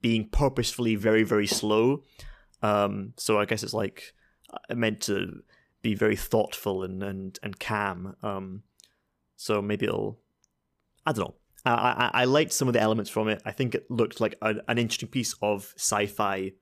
being purposefully very, very slow. Um, so I guess it's like I'm meant to be very thoughtful and and and calm. Um, so maybe I'll it don't know. I, I, I liked some of the elements from it. I think it looked like a, an interesting piece of sci-fi